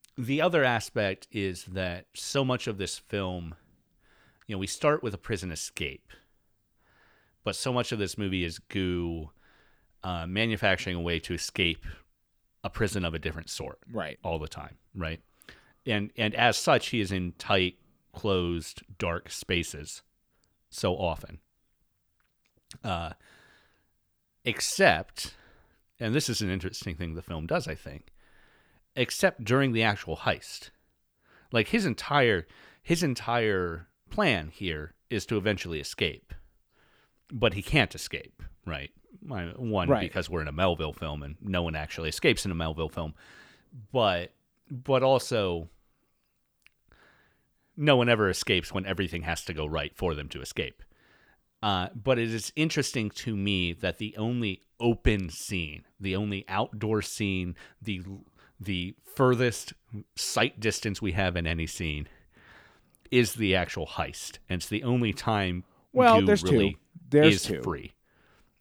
the other aspect is that so much of this film, you know, we start with a prison escape, but so much of this movie is goo uh, manufacturing a way to escape a prison of a different sort. Right. All the time. Right. And, and as such he is in tight closed dark spaces so often uh, except and this is an interesting thing the film does i think except during the actual heist like his entire his entire plan here is to eventually escape but he can't escape right one right. because we're in a melville film and no one actually escapes in a melville film but but also no one ever escapes when everything has to go right for them to escape. Uh, but it is interesting to me that the only open scene, the only outdoor scene, the the furthest sight distance we have in any scene is the actual heist. And it's the only time. Well, there's really two there's is two. free.